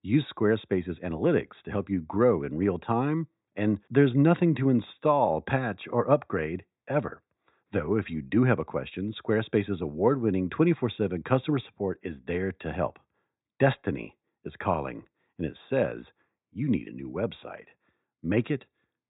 Use Squarespace's analytics to help you grow in real time, and there's nothing to install, patch, or upgrade ever though if you do have a question, squarespace's award-winning 24-7 customer support is there to help. destiny is calling, and it says you need a new website. make it